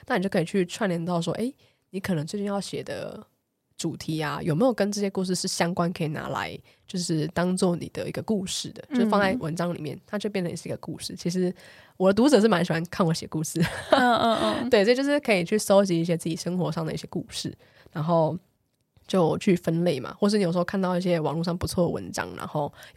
那你就可以去串联到说，哎、欸，你可能最近要写的主题啊，有没有跟这些故事是相关，可以拿来就是当做你的一个故事的、嗯，就放在文章里面，它就变成也是一个故事。其实我的读者是蛮喜欢看我写故事，嗯,嗯,嗯 对，这就是可以去搜集一些自己生活上的一些故事，然后。就去分类嘛，或是你有时候看到一些网络上不错的文章，然后